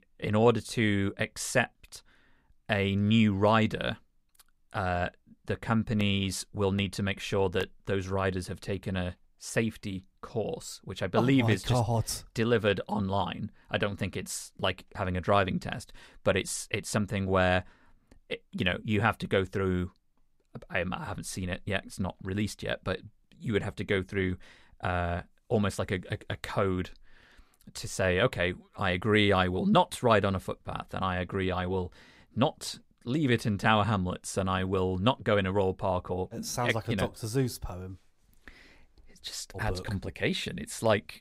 in order to accept a new rider uh, the companies will need to make sure that those riders have taken a safety Course, which I believe oh is God. just delivered online. I don't think it's like having a driving test, but it's it's something where it, you know you have to go through. I haven't seen it yet; it's not released yet. But you would have to go through uh, almost like a, a, a code to say, "Okay, I agree. I will not ride on a footpath, and I agree. I will not leave it in Tower Hamlets, and I will not go in a royal park." Or it sounds a, like a you know, Dr. Zeus poem. Just adds complication. It's like